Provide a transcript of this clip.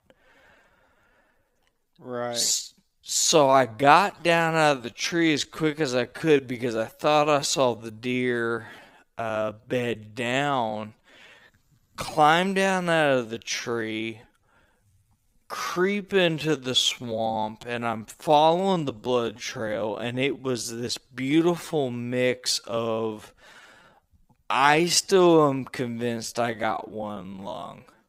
Right. So I got down out of the tree as quick as I could because I thought I saw the deer uh, bed down, climb down out of the tree, creep into the swamp, and I'm following the blood trail. And it was this beautiful mix of I still am convinced I got one lung,